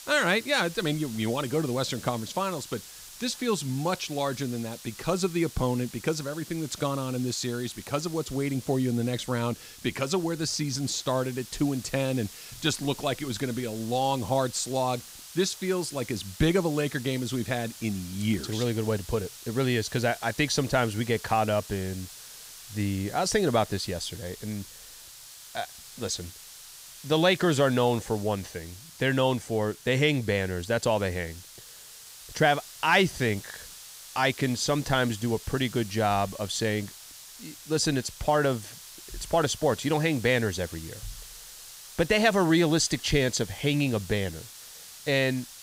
all right. Yeah. I mean, you you want to go to the Western Conference Finals, but this feels much larger than that because of the opponent, because of everything that's gone on in this series, because of what's waiting for you in the next round, because of where the season started at 2 and 10 and just looked like it was going to be a long, hard slog. This feels like as big of a Laker game as we've had in years. It's a really good way to put it. It really is. Because I, I think sometimes we get caught up in the. I was thinking about this yesterday, and uh, listen. The Lakers are known for one thing. They're known for they hang banners. That's all they hang. But Trav, I think I can sometimes do a pretty good job of saying listen, it's part of it's part of sports. You don't hang banners every year. But they have a realistic chance of hanging a banner. And